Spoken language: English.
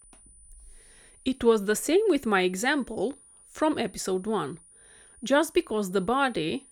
It was the same with my example from episode 1. Just because the body